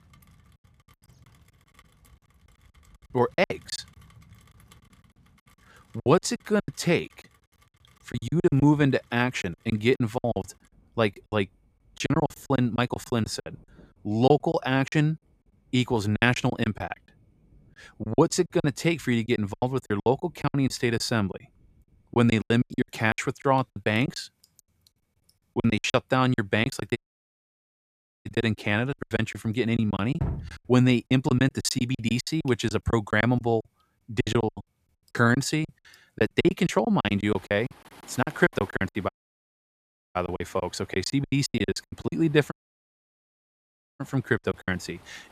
Or eggs? What's it gonna take for you to move into action and get involved, like like General Flynn, Michael Flynn said, local action. Equals national impact. What's it going to take for you to get involved with your local county and state assembly when they limit your cash withdrawal at the banks? When they shut down your banks like they did in Canada to prevent you from getting any money? When they implement the CBDC, which is a programmable digital currency that they control, mind you, okay? It's not cryptocurrency, by the way, folks, okay? CBDC is completely different from cryptocurrency,